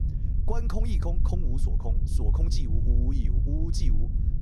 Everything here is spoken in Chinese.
。观空亦空，空无所空，所空既无，无无亦无，无无既无